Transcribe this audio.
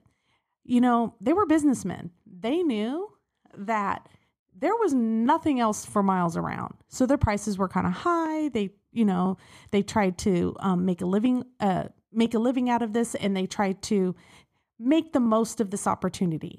you know they were businessmen. They knew that. There was nothing else for miles around, so their prices were kind of high. They, you know, they tried to um, make a living, uh, make a living out of this, and they tried to make the most of this opportunity.